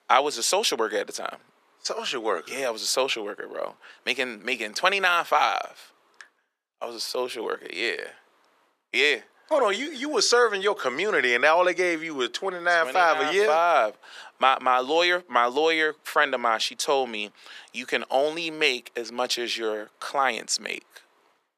I was a social worker at the time. Social worker. Yeah, I was a social worker, bro. Making making 295. I was a social worker. Yeah. Yeah. Hold on, you, you were serving your community and now all they gave you was 29.5 a year. Five. My my lawyer, my lawyer friend of mine, she told me you can only make as much as your clients make.